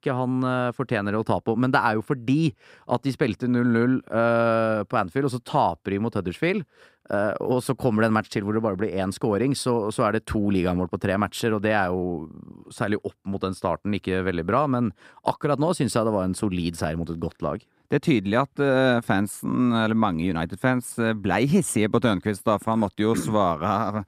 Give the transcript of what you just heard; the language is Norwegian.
han fortjener å ta på. Men det er jo fordi at de spilte 0-0 på Anfield, og så taper de mot Thuddersfield. Og så kommer det en match til hvor det bare blir én scoring. Så er det to ligaen vår på tre matcher, og det er jo særlig opp mot den starten ikke veldig bra. Men akkurat nå syns jeg det var en solid seier mot et godt lag. Det er tydelig at fansen, eller mange United-fans Blei hissige på Tønquist, for han måtte jo svare.